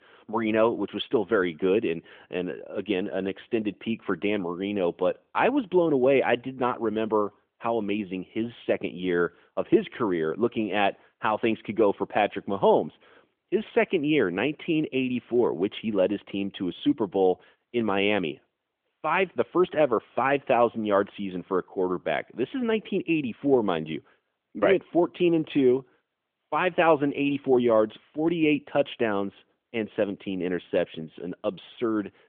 Marino which was still very good and and again an extended peak for Dan Marino but I was blown away I did not remember how amazing his second year of his career looking at how things could go for Patrick Mahomes his second year 1984 which he led his team to a Super Bowl in Miami five the first ever 5000 yard season for a quarterback this is 1984 mind you right he had 14 and two 5084 yards 48 touchdowns and 17 interceptions an absurd